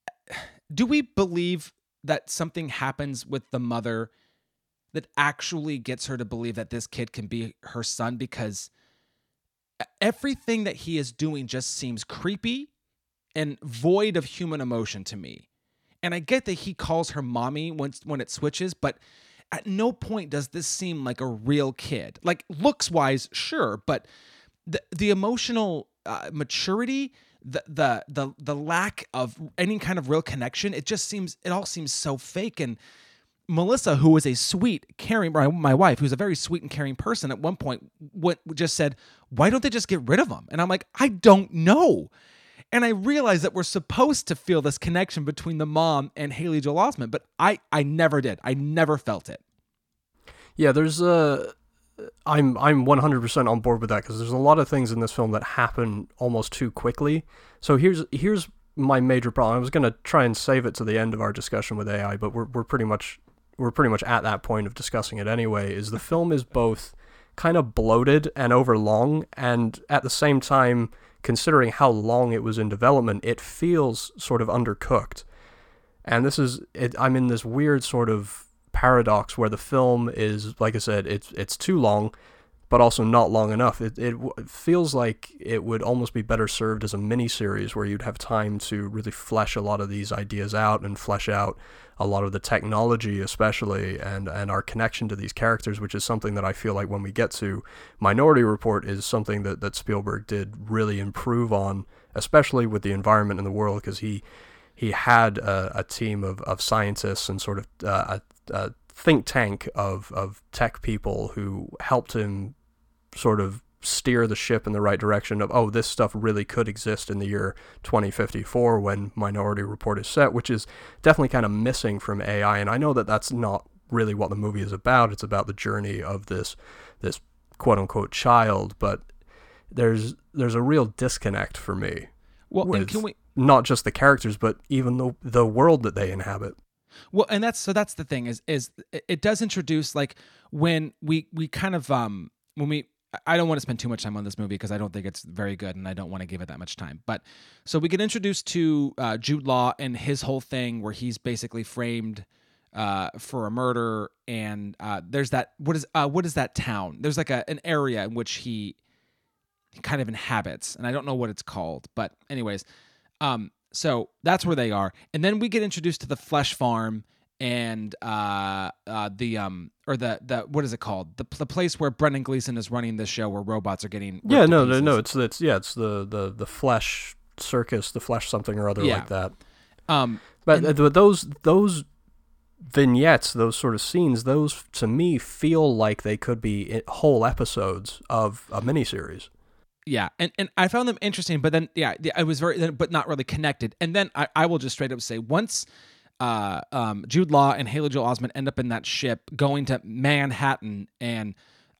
do we believe that something happens with the mother? that actually gets her to believe that this kid can be her son because everything that he is doing just seems creepy and void of human emotion to me. And I get that he calls her mommy once when it switches, but at no point does this seem like a real kid. Like looks-wise, sure, but the, the emotional uh, maturity, the, the the the lack of any kind of real connection, it just seems it all seems so fake and Melissa, who was a sweet, caring, my wife, who's a very sweet and caring person at one point, went, just said, why don't they just get rid of him?" And I'm like, I don't know. And I realized that we're supposed to feel this connection between the mom and Haley Joel Osment, but I, I never did. I never felt it. Yeah, there's a, uh, I'm i am 100% on board with that because there's a lot of things in this film that happen almost too quickly. So here's, here's my major problem. I was going to try and save it to the end of our discussion with AI, but we're, we're pretty much, we're pretty much at that point of discussing it anyway, is the film is both kind of bloated and over long. and at the same time, considering how long it was in development, it feels sort of undercooked. And this is it, I'm in this weird sort of paradox where the film is, like I said, it's it's too long. But also not long enough. It, it, w- it feels like it would almost be better served as a mini-series where you'd have time to really flesh a lot of these ideas out and flesh out a lot of the technology, especially and and our connection to these characters, which is something that I feel like when we get to Minority Report is something that that Spielberg did really improve on, especially with the environment in the world, because he he had a, a team of, of scientists and sort of uh, a. a Think tank of, of tech people who helped him sort of steer the ship in the right direction of oh this stuff really could exist in the year 2054 when Minority Report is set, which is definitely kind of missing from AI. And I know that that's not really what the movie is about. It's about the journey of this this quote unquote child. But there's there's a real disconnect for me. Well, and can we not just the characters, but even the, the world that they inhabit? Well, and that's so that's the thing, is is it does introduce like when we we kind of um when we I don't want to spend too much time on this movie because I don't think it's very good and I don't want to give it that much time. But so we get introduced to uh Jude Law and his whole thing where he's basically framed uh for a murder and uh there's that what is uh what is that town? There's like a an area in which he kind of inhabits, and I don't know what it's called, but anyways, um so that's where they are. And then we get introduced to the Flesh Farm and uh, uh, the, um, or the, the what is it called? The, the place where Brendan Gleeson is running this show where robots are getting- Yeah, no, no, no. It's, it's, yeah, it's the, the, the Flesh Circus, the Flesh something or other yeah. like that. Um, but and, those, those vignettes, those sort of scenes, those to me feel like they could be whole episodes of a miniseries yeah and, and i found them interesting but then yeah i was very but not really connected and then i, I will just straight up say once uh um, jude law and haley joel osment end up in that ship going to manhattan and